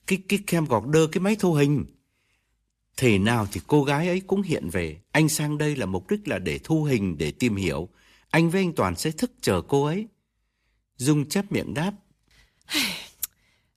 cái, cái kem gọt đơ cái máy thu hình Thể nào thì cô gái ấy cũng hiện về Anh sang đây là mục đích là để thu hình Để tìm hiểu Anh với anh Toàn sẽ thức chờ cô ấy Dung chép miệng đáp